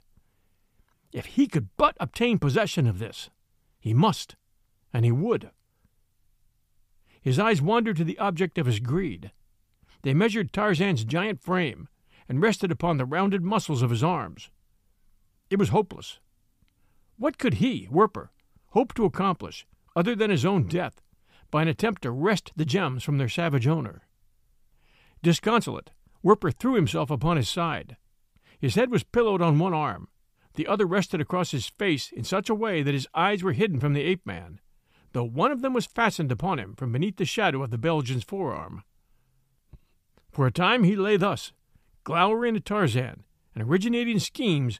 If he could but obtain possession of this, he must, and he would. His eyes wandered to the object of his greed. They measured Tarzan's giant frame and rested upon the rounded muscles of his arms. It was hopeless. What could he, Werper, hope to accomplish other than his own death by an attempt to wrest the gems from their savage owner? Disconsolate, Werper threw himself upon his side. His head was pillowed on one arm. The other rested across his face in such a way that his eyes were hidden from the ape man, though one of them was fastened upon him from beneath the shadow of the Belgian's forearm. For a time he lay thus, glowering at Tarzan and originating schemes